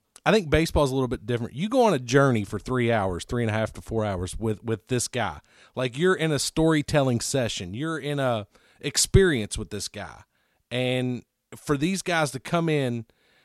I think baseball's a little bit different. You go on a journey for three hours, three and a half to four hours with with this guy, like you're in a storytelling session, you're in a experience with this guy and for these guys to come in